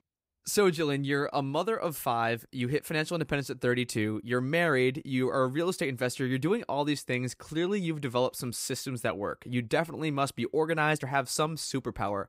So, Jillian, you're a mother of five. You hit financial independence at 32. You're married. You are a real estate investor. You're doing all these things. Clearly, you've developed some systems that work. You definitely must be organized or have some superpower.